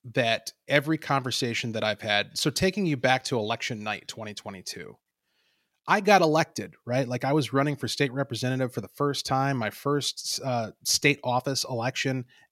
that every conversation that I've had, so taking you back to election night 2022, I got elected, right? Like I was running for state representative for the first time, my first uh, state office election,